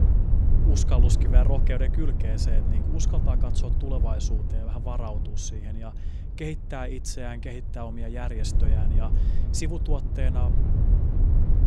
uskalluskin vähän rohkeuden kylkee se, että uskaltaa katsoa tulevaisuuteen ja vähän varautua siihen ja kehittää itseään, kehittää omia järjestöjään ja sivutuotteena